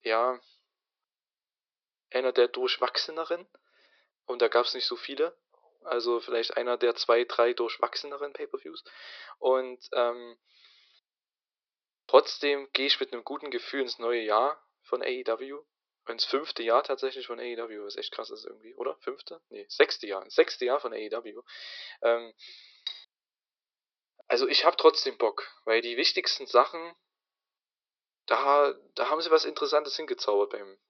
ja, einer der durchwachseneren. Und da gab es nicht so viele. Also vielleicht einer der zwei, drei durchwachseneren Pay-per-Views. Und ähm, trotzdem gehe ich mit einem guten Gefühl ins neue Jahr von AEW ins fünfte Jahr tatsächlich von AEW, was echt krass ist irgendwie, oder fünfte? Nee, sechste Jahr. ins sechste Jahr von AEW. Ähm, also ich habe trotzdem Bock, weil die wichtigsten Sachen da, da, haben sie was Interessantes hingezaubert beim